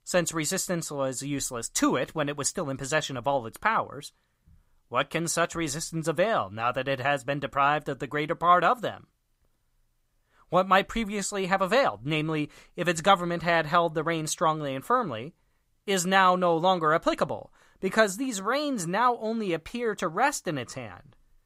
Since resistance was useless to it when it was still in possession of all its powers, what can such resistance avail now that it has been deprived of the greater part of them? What might previously have availed, namely, if its government had held the reins strongly and firmly, is now no longer applicable, because these reins now only appear to rest in its hand,